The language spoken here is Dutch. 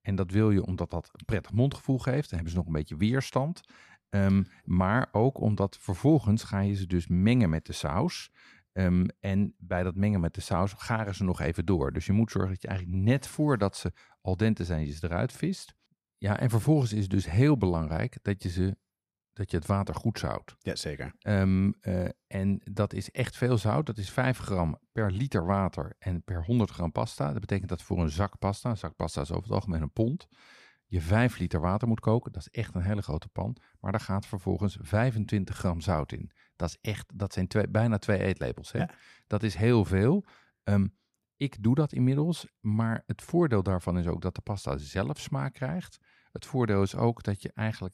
En dat wil je omdat dat een prettig mondgevoel geeft. Dan hebben ze nog een beetje weerstand. Um, maar ook omdat vervolgens ga je ze dus mengen met de saus. Um, en bij dat mengen met de saus garen ze nog even door. Dus je moet zorgen dat je eigenlijk net voordat ze al dente zijn, je ze eruit vist. Ja, en vervolgens is het dus heel belangrijk dat je, ze, dat je het water goed zout. Jazeker. Um, uh, en dat is echt veel zout. Dat is 5 gram per liter water en per 100 gram pasta. Dat betekent dat voor een zak pasta, een zak pasta is over het algemeen een pond. Je 5 liter water moet koken. Dat is echt een hele grote pan. Maar daar gaat vervolgens 25 gram zout in. Dat, is echt, dat zijn twee, bijna twee eetlepels. Hè? Ja. Dat is heel veel. Um, ik doe dat inmiddels, maar het voordeel daarvan is ook dat de pasta zelf smaak krijgt. Het voordeel is ook dat je